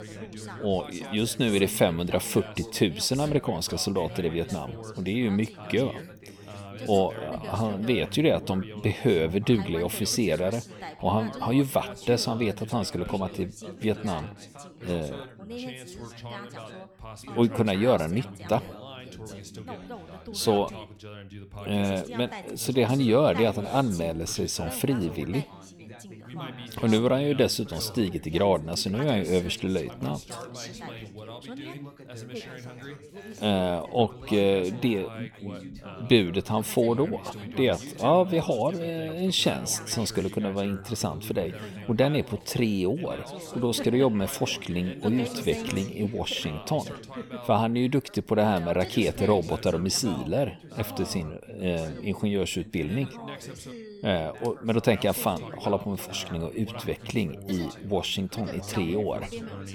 Och just nu är det 540 000 amerikanska soldater i Vietnam och det är ju mycket va. Och han vet ju det att de behöver dugliga officerare. Och han har ju varit det så han vet att han skulle komma till Vietnam. Eh, och kunna göra nytta. Så, eh, men, så det han gör det är att han anmäler sig som frivillig. Och nu har han ju dessutom stigit i graderna så nu är han ju överstelöjtnant. Eh, och eh, det budet han får då, det är att ja, vi har en tjänst som skulle kunna vara intressant för dig och den är på tre år och då ska du jobba med forskning och utveckling i Washington för han är ju duktig på det här med raketer, robotar och missiler efter sin eh, ingenjörsutbildning eh, och, men då tänker jag fan hålla på med forskning och utveckling i Washington i tre år